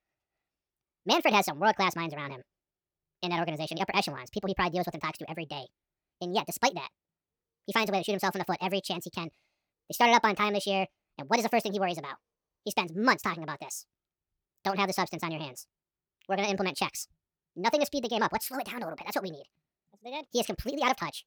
Manfred has some world class minds around him in that organization, the upper echelons, people he probably deals with and talks to every day. And yet, despite that, he finds a way to shoot himself in the foot every chance he can. They started up on time this year, and what is the first thing he worries about? He spends months talking about this. Don't have the substance on your hands. We're going to implement checks. Nothing to speed the game up. Let's slow it down a little bit. That's what we need. That's what they did. He is completely out of touch.